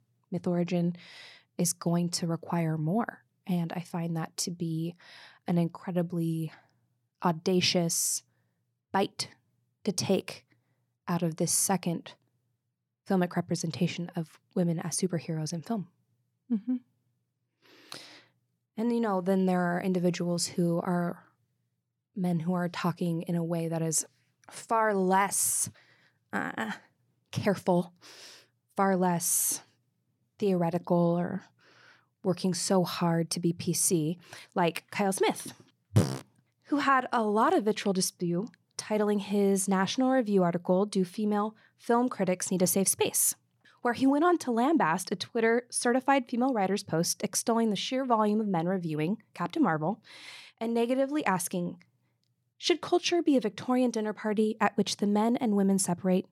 Myth Origin is going to require more. And I find that to be an incredibly audacious bite to take out of this second. Filmic representation of women as superheroes in film. Mm-hmm. And you know, then there are individuals who are men who are talking in a way that is far less uh, careful, far less theoretical, or working so hard to be PC, like Kyle Smith, who had a lot of vitriol dispute. Titling his national review article, Do Female Film Critics Need a Safe Space? Where he went on to lambast a Twitter certified female writer's post extolling the sheer volume of men reviewing Captain Marvel and negatively asking, should culture be a Victorian dinner party at which the men and women separate,